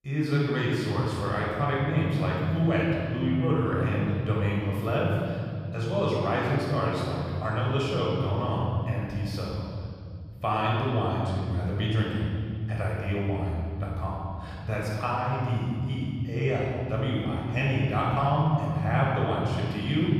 is a great source for iconic names like Ouette, Louis Roder, and Domaine Lefleve, as well as rising stars like Arnaud Lachaud, Gonon, and Tissot. Find the wines you'd rather be drinking at idealwine.com. That's I D E A L W I N E.com, and have the wine shipped to you